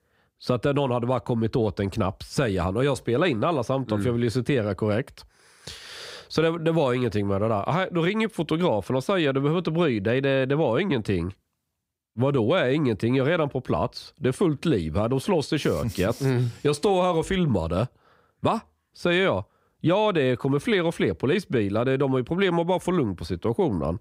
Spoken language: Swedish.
Så att någon hade bara kommit åt en knapp, säger han. Och jag spelar in alla samtal, mm. för jag vill ju citera korrekt. Så det, det var ingenting med det där. Då ringer fotografen och säger, du behöver inte bry dig. Det, det var ingenting. Vadå är jag ingenting? Jag är redan på plats. Det är fullt liv här. De slåss i köket. Jag står här och filmar det. Va? Säger jag. Ja, det kommer fler och fler polisbilar. De har ju problem att bara få lugn på situationen.